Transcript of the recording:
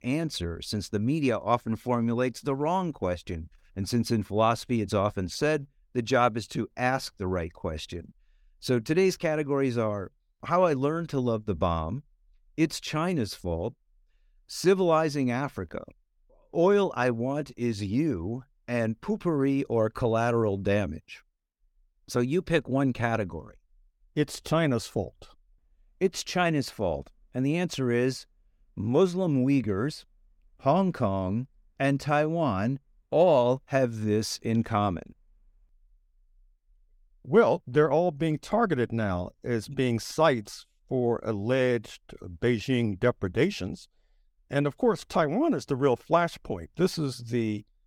answer since the media often formulates the wrong question. And since in philosophy it's often said the job is to ask the right question. So today's categories are How I Learned to Love the Bomb, It's China's Fault, Civilizing Africa, Oil I Want Is You, and Poopery or Collateral Damage. So you pick one category It's China's Fault. It's China's fault. And the answer is Muslim Uyghurs, Hong Kong, and Taiwan all have this in common. Well, they're all being targeted now as being sites for alleged Beijing depredations. And of course, Taiwan is the real flashpoint. This is the